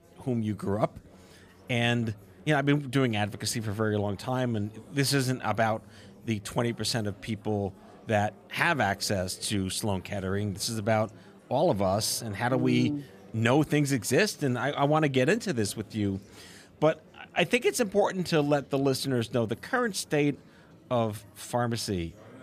whom you grew up. And, you know, I've been doing advocacy for a very long time, and this isn't about the 20% of people that have access to Sloan Kettering. This is about all of us and how do mm. we know things exist? And I, I want to get into this with you but i think it's important to let the listeners know the current state of pharmacy